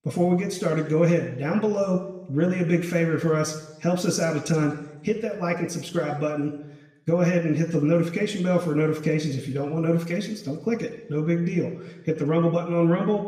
before we get started, go ahead down below. Really a big favor for us, helps us out a ton. Hit that like and subscribe button. Go ahead and hit the notification bell for notifications. If you don't want notifications, don't click it. No big deal. Hit the Rumble button on Rumble.